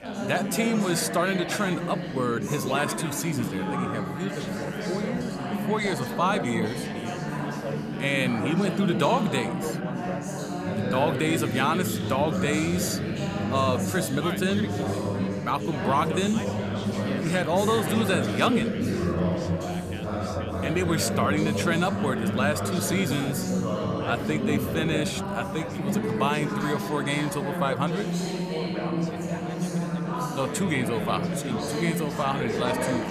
That team was starting to trend upward his last two seasons there. I think he had, he was there for four years, either four years or five years. And he went through the dog days the dog days of Giannis, the dog days of Chris Middleton, Malcolm Brogdon. He had all those dudes as youngins. And they were starting to trend upward his last two seasons. I think they finished, I think it was a combined three or four games over 500. No, two games over five hundred, excuse me. Two games over five hundred last two